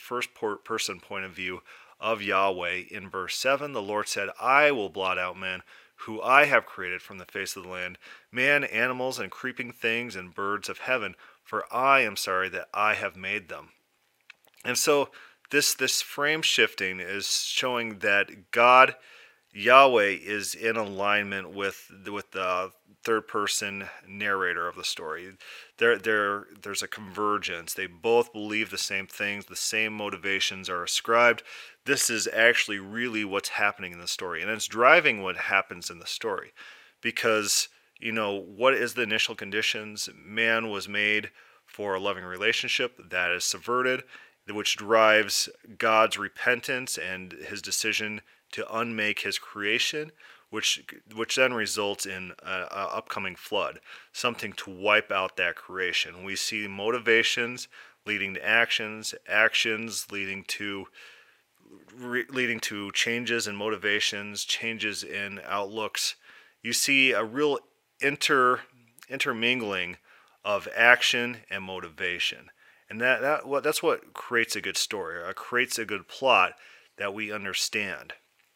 first person point of view of Yahweh. In verse 7, the Lord said, I will blot out men who I have created from the face of the land, man, animals, and creeping things, and birds of heaven, for I am sorry that I have made them. And so this, this frame shifting is showing that God yahweh is in alignment with the, with the third person narrator of the story they're, they're, there's a convergence they both believe the same things the same motivations are ascribed this is actually really what's happening in the story and it's driving what happens in the story because you know what is the initial conditions man was made for a loving relationship that is subverted which drives god's repentance and his decision to unmake his creation, which, which then results in an upcoming flood, something to wipe out that creation. we see motivations leading to actions, actions leading to, re- leading to changes in motivations, changes in outlooks. you see a real inter, intermingling of action and motivation. and that, that, well, that's what creates a good story, uh, creates a good plot that we understand